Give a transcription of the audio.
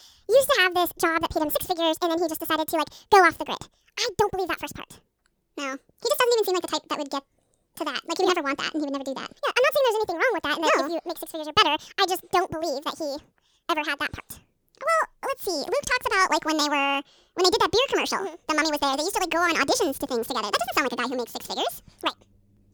used to have this job that paid him six figures and then he just decided to like go off the grid. I don't believe that first part. No. He just doesn't even seem like the type that would get to that. Like he would yeah. never want that and he would never do that. Yeah, I'm not saying there's anything wrong with that and that no. if you make six figures you're better. I just don't believe that he ever had that part well let's see luke talks about like when they were when they did that beer commercial mm-hmm. the mummy was there they used to like go on auditions to things together that doesn't sound like a guy who makes six figures right